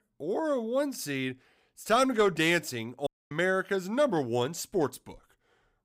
or a one seed it's time to go dancing america's number one sports book